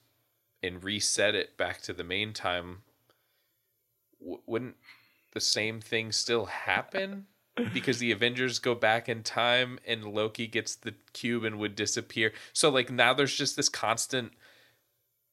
and reset it back to the main time w- wouldn't the same thing still happen Because the Avengers go back in time and Loki gets the cube and would disappear, so like now there's just this constant